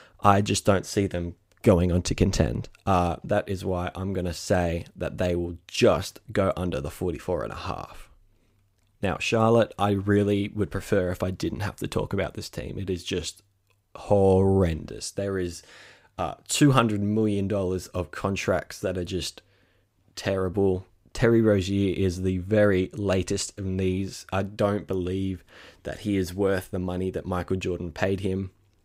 I just don't see them going on to contend. uh, that is why I'm gonna say that they will just go under the forty four and a half now, Charlotte, I really would prefer if I didn't have to talk about this team. It is just horrendous there is uh, $200 million of contracts that are just terrible. Terry Rozier is the very latest of these. I don't believe that he is worth the money that Michael Jordan paid him.